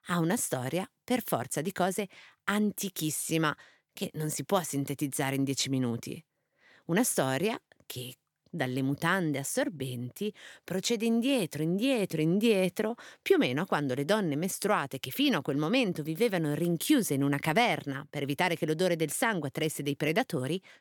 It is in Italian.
ha una storia per forza di cose antichissima, che non si può sintetizzare in dieci minuti. Una storia che, dalle mutande assorbenti, procede indietro, indietro, indietro, più o meno quando le donne mestruate, che fino a quel momento vivevano rinchiuse in una caverna per evitare che l'odore del sangue attresse dei predatori,